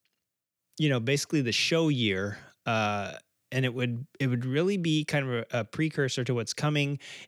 you know, basically the show year, uh, and it would it would really be kind of a, a precursor to what's coming.